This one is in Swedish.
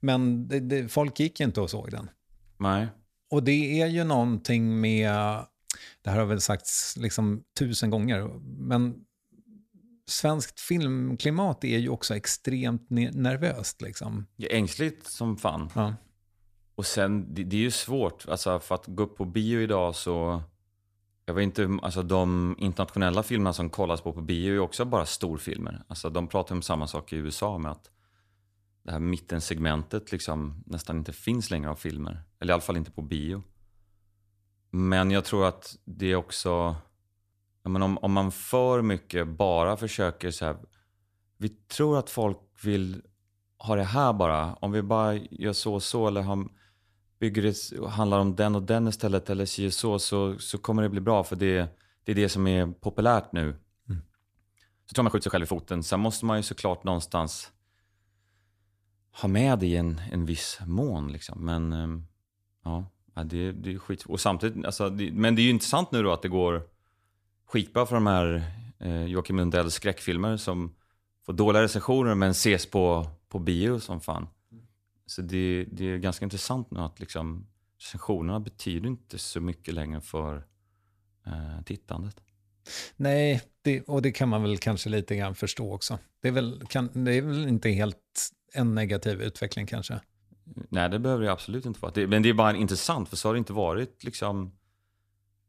men det, det, folk gick ju inte och såg den. Nej. Och det är ju någonting med, det här har väl sagts liksom tusen gånger, men Svenskt filmklimat är ju också extremt nervöst. Liksom. Det är ängsligt som fan. Ja. Och sen, det, det är ju svårt. Alltså, för att gå upp på bio idag så... jag vet inte, alltså De internationella filmerna som kollas på på bio är också bara storfilmer. Alltså, de pratar om samma sak i USA med att det här mittensegmentet liksom nästan inte finns längre av filmer. Eller i alla fall inte på bio. Men jag tror att det är också... Men om, om man för mycket bara försöker så här... Vi tror att folk vill ha det här bara. Om vi bara gör så och så. Eller har, bygger det handlar om den och den istället. Eller så så. Så kommer det bli bra. För det, det är det som är populärt nu. Mm. Så tror jag man skjuter sig själv i foten. Sen måste man ju såklart någonstans ha med det i en, en viss mån. Liksom. Men ja, det, det är ju skitsvårt. Och samtidigt, alltså, det, men det är ju intressant nu då att det går... Skitbra för de här eh, Joakim skräckfilmer. Som får dåliga recensioner men ses på, på bio som fan. Så det, det är ganska intressant nu att liksom, recensionerna betyder inte så mycket längre för eh, tittandet. Nej, det, och det kan man väl kanske lite grann förstå också. Det är väl, kan, det är väl inte helt en negativ utveckling kanske. Nej, det behöver det absolut inte vara. Det, men det är bara intressant. För så har det inte varit liksom